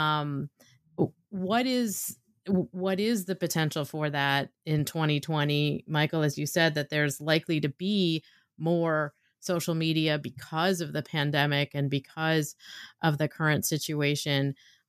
what is what is the potential for that in 2020, Michael? As you said, that there's likely to be more social media because of the pandemic and because of the current situation.